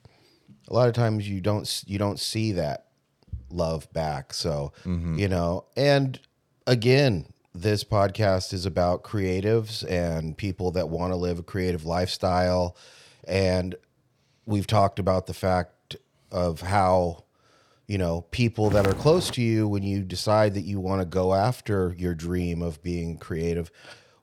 a lot of times you don't you don't see that love back. So mm-hmm. you know, and again, this podcast is about creatives and people that want to live a creative lifestyle. And we've talked about the fact of how, you know, people that are close to you, when you decide that you want to go after your dream of being creative,